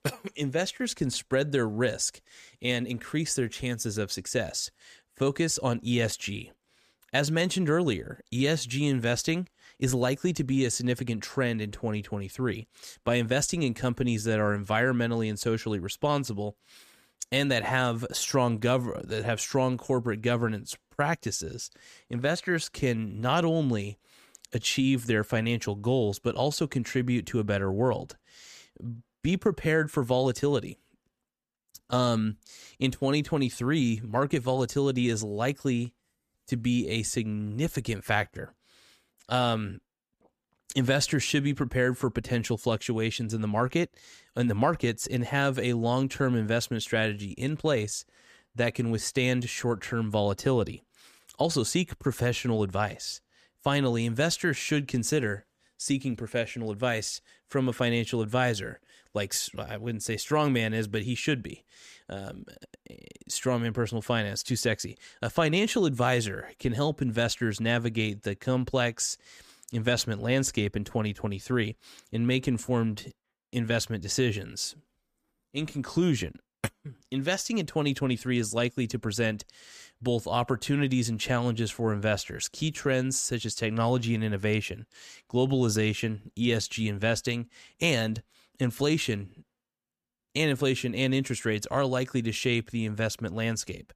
investors can spread their risk and increase their chances of success. Focus on ESG. As mentioned earlier, ESG investing is likely to be a significant trend in 2023. By investing in companies that are environmentally and socially responsible and that have strong gov- that have strong corporate governance practices, investors can not only achieve their financial goals but also contribute to a better world be prepared for volatility um, in 2023 market volatility is likely to be a significant factor um, investors should be prepared for potential fluctuations in the market and the markets and have a long-term investment strategy in place that can withstand short-term volatility also seek professional advice Finally, investors should consider seeking professional advice from a financial advisor. Like, I wouldn't say strongman is, but he should be. Um, strongman personal finance, too sexy. A financial advisor can help investors navigate the complex investment landscape in 2023 and make informed investment decisions. In conclusion, investing in 2023 is likely to present both opportunities and challenges for investors. Key trends such as technology and innovation, globalization, ESG investing, and inflation, and inflation and interest rates are likely to shape the investment landscape.